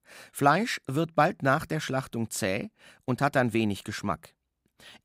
Fleisch wird bald nach der Schlachtung zäh und hat dann wenig Geschmack.